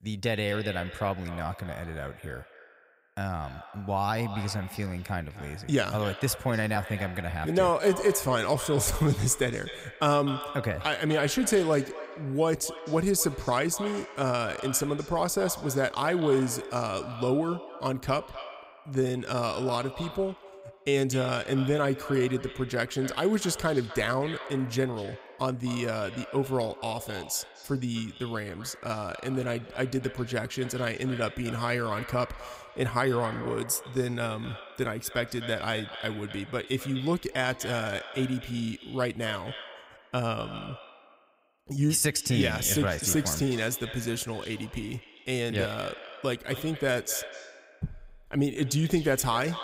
the dead air that I'm probably not going to edit out here. Um, why? Because I'm feeling kind of lazy. Yeah. Although at this point I now think I'm going no, to have to. No, it's fine. I'll fill some of this dead air. Um, okay. I, I mean, I should say like. What what has surprised me uh, in some of the process was that I was uh, lower on Cup than uh, a lot of people, and uh, and then I created the projections. I was just kind of down in general on the uh, the overall offense for the the Rams, uh, and then I, I did the projections and I ended up being higher on Cup and higher on Woods than um, than I expected that I I would be. But if you look at uh, ADP right now, um. You, 16 yeah, is six, what I see 16 for him. as the positional ADP. And, yep. uh, like, I think that's, I mean, it, do you think that's high